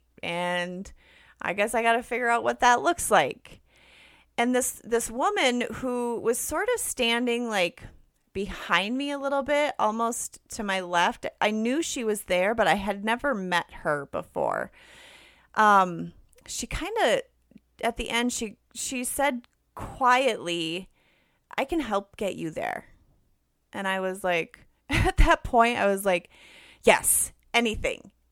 and I guess I got to figure out what that looks like. And this, this woman who was sort of standing like behind me a little bit, almost to my left, I knew she was there, but I had never met her before. Um, she kind of, at the end, she, she said quietly, I can help get you there. And I was like, at that point, I was like, yes, anything,